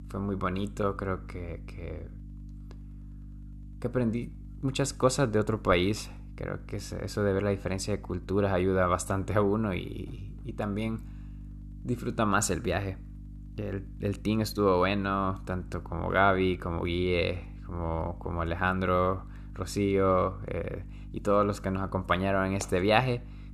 fue muy bonito, creo que, que, que aprendí muchas cosas de otro país, creo que eso de ver la diferencia de culturas ayuda bastante a uno y, y, y también... Disfruta más el viaje. El, el team estuvo bueno, tanto como Gaby, como Guille, como, como Alejandro, Rocío eh, y todos los que nos acompañaron en este viaje.